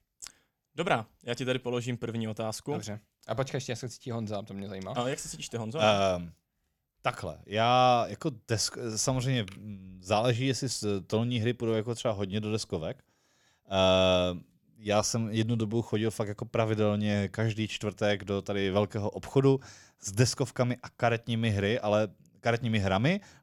Dobrá, já ti tady položím první otázku. Dobře. A počkej, ještě jak se cítí Honza, to mě zajímá. A jak se cítíš ty Honza? Uh, Takhle, já jako desko, samozřejmě záleží, jestli z tolní hry budou jako třeba hodně do deskovek. Uh, já jsem jednu dobu chodil fakt jako pravidelně každý čtvrtek do tady velkého obchodu s deskovkami a karetními hry, ale karetními hrami,